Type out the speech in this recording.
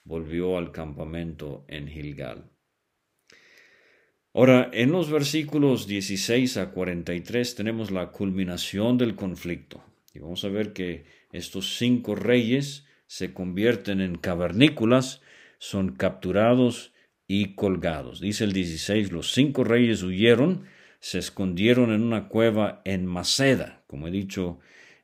volvió al campamento en Gilgal. Ahora, en los versículos 16 a 43 tenemos la culminación del conflicto. Y vamos a ver que estos cinco reyes se convierten en cavernículas, son capturados y colgados. Dice el 16, los cinco reyes huyeron, se escondieron en una cueva en Maceda. Como he dicho,